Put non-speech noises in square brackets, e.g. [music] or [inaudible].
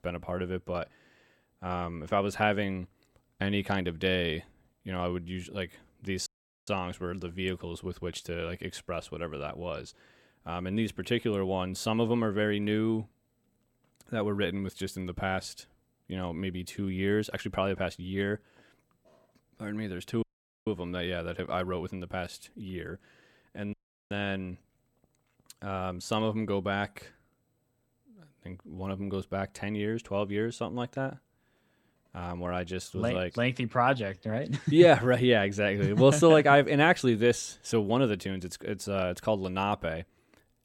been a part of it. But um, if I was having any kind of day, you know, I would use like these songs were the vehicles with which to like express whatever that was. Um, and these particular ones, some of them are very new, that were written with just in the past, you know, maybe two years. Actually, probably the past year. Pardon me. There's two of them that yeah that have, I wrote within the past year, and then um, some of them go back. I think one of them goes back ten years, twelve years, something like that. Um, where I just was L- like lengthy project, right? [laughs] yeah, right. Yeah, exactly. Well, so like I've and actually this, so one of the tunes it's it's uh, it's called Lenape,